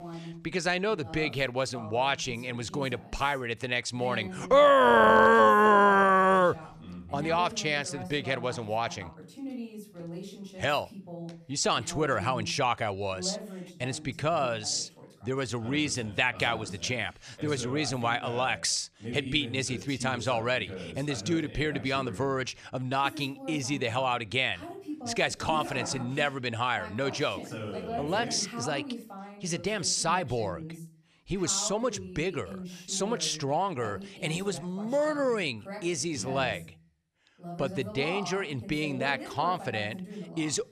because i know the big head wasn't watching and was going to pirate it the next morning Arr! on the off chance that the big head wasn't watching hell you saw on twitter how in shock i was and it's because there was a reason that guy was the champ there was a reason why alex had beaten Izzy three times already. And this dude appeared to be on the verge of knocking Izzy the hell out again. This guy's confidence had never been higher. No joke. Alex is like, he's a damn cyborg. He was so much bigger, so much stronger, and he was murdering Izzy's leg. But the danger in being that confident is